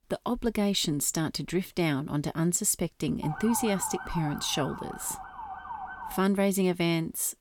the obligations start to drift down onto unsuspecting, enthusiastic parents' shoulders. Fundraising events,